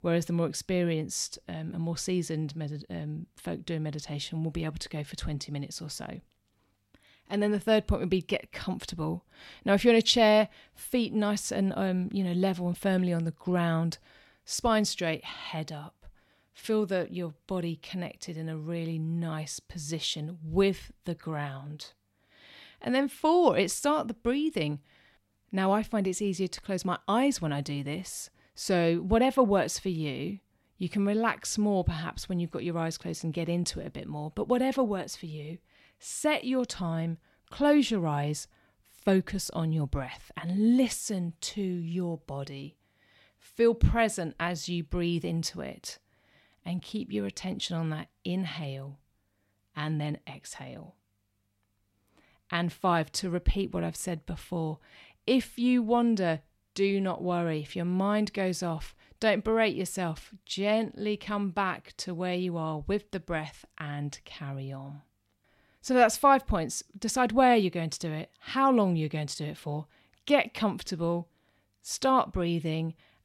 whereas the more experienced um, and more seasoned med- um, folk doing meditation will be able to go for 20 minutes or so and then the third point would be get comfortable. Now if you're in a chair, feet nice and um, you know level and firmly on the ground, spine straight, head up. feel that your body connected in a really nice position with the ground. And then four, it's start the breathing. Now I find it's easier to close my eyes when I do this, so whatever works for you, you can relax more, perhaps, when you've got your eyes closed and get into it a bit more. But whatever works for you, Set your time close your eyes focus on your breath and listen to your body feel present as you breathe into it and keep your attention on that inhale and then exhale and five to repeat what i've said before if you wander do not worry if your mind goes off don't berate yourself gently come back to where you are with the breath and carry on so that's five points. Decide where you're going to do it, how long you're going to do it for, get comfortable, start breathing,